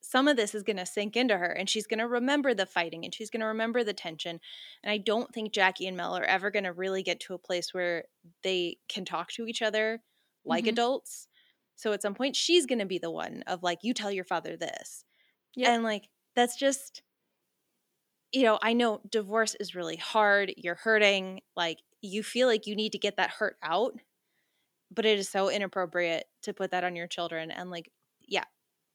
some of this is going to sink into her and she's going to remember the fighting and she's going to remember the tension. And I don't think Jackie and Mel are ever going to really get to a place where they can talk to each other like mm-hmm. adults. So, at some point, she's going to be the one of, like, you tell your father this. Yeah. And, like, that's just you know I know divorce is really hard you're hurting like you feel like you need to get that hurt out but it is so inappropriate to put that on your children and like yeah